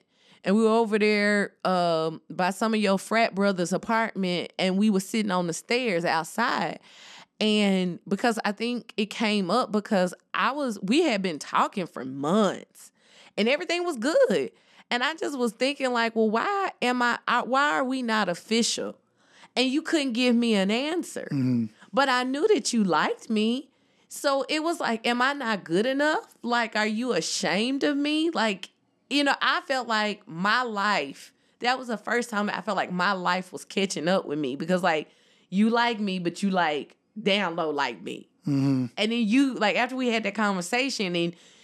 and we were over there um, by some of your frat brothers' apartment and we were sitting on the stairs outside. And because I think it came up because I was, we had been talking for months and everything was good. And I just was thinking, like, well, why am I, why are we not official? And you couldn't give me an answer. Mm-hmm. But I knew that you liked me. So it was like, am I not good enough? Like, are you ashamed of me? Like, you know, I felt like my life, that was the first time I felt like my life was catching up with me because, like, you like me, but you like, Down low, like me. Mm -hmm. And then you, like, after we had that conversation, and